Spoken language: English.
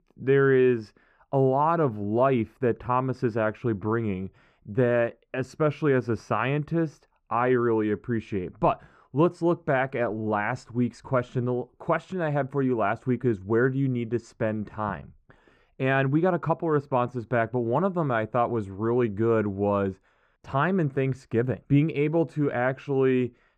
there is a lot of life that Thomas is actually bringing that especially as a scientist I really appreciate But let's look back at last week's question. The question I had for you last week is Where do you need to spend time? And we got a couple responses back, but one of them I thought was really good was time and Thanksgiving. Being able to actually